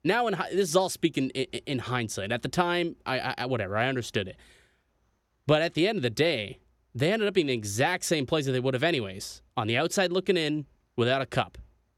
now, in, this is all speaking in hindsight. At the time, I, I whatever, I understood it. But at the end of the day, they ended up in the exact same place that they would have, anyways, on the outside looking in without a cup.